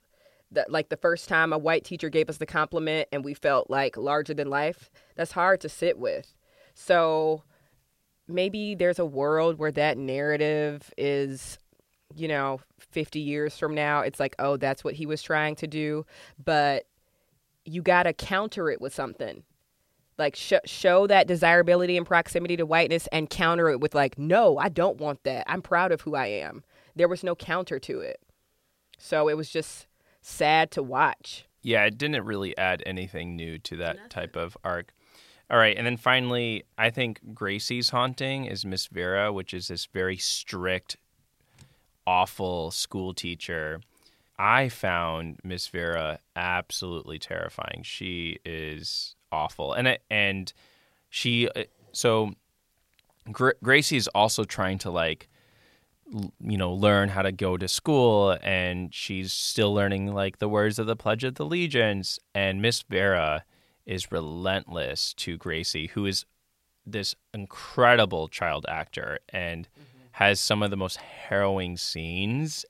that like the first time a white teacher gave us the compliment and we felt like larger than life that's hard to sit with so maybe there's a world where that narrative is you know 50 years from now, it's like, oh, that's what he was trying to do. But you got to counter it with something. Like, sh- show that desirability and proximity to whiteness and counter it with, like, no, I don't want that. I'm proud of who I am. There was no counter to it. So it was just sad to watch. Yeah, it didn't really add anything new to that Nothing. type of arc. All right. And then finally, I think Gracie's haunting is Miss Vera, which is this very strict awful school teacher. I found Miss Vera absolutely terrifying. She is awful and and she so Gr- Gracie's also trying to like you know learn how to go to school and she's still learning like the words of the Pledge of Allegiance and Miss Vera is relentless to Gracie who is this incredible child actor and has some of the most harrowing scenes